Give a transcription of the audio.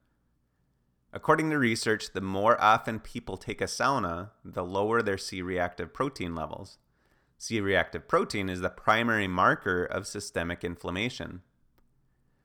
According to research, the more often people take a sauna, the lower their C reactive protein levels. C reactive protein is the primary marker of systemic inflammation.